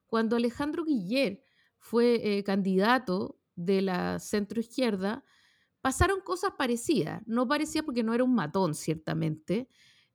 cuando Alejandro Guiller fue eh, candidato de la centroizquierda, pasaron cosas parecidas, no parecía porque no era un matón, ciertamente.